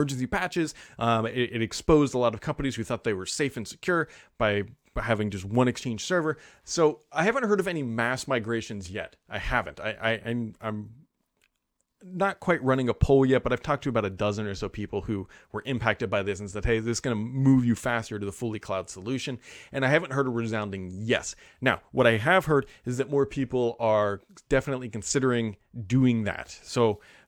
patches. Um, it, it exposed a lot of companies who thought they were safe and secure by having just one exchange server. So I haven't heard of any mass migrations yet. I haven't, I, I, I'm, I'm. Not quite running a poll yet, but I've talked to about a dozen or so people who were impacted by this and said, Hey, is this is going to move you faster to the fully cloud solution. And I haven't heard a resounding yes. Now, what I have heard is that more people are definitely considering doing that. So